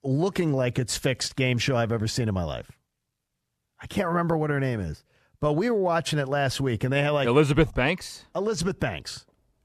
looking like it's fixed game show I've ever seen in my life. I can't remember what her name is, but we were watching it last week, and they had like Elizabeth Banks. Elizabeth Banks.